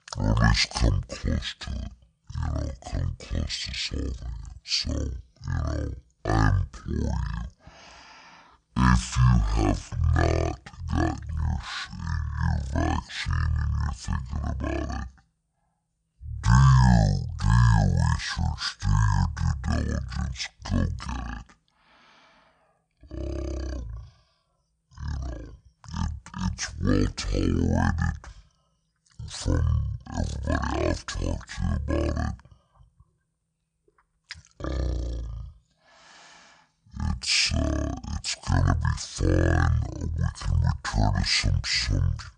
Or at least come close to it, you know. Come close to solving it. So, you know, I implore you, if you have not gotten your your vaccine and you're thinking about it, do your do your research, do your due diligence, go get it. Um, you know, it it's well tolerated from everybody I've talked to about it. Um, it's uh, it's gonna be fine. We can return to some some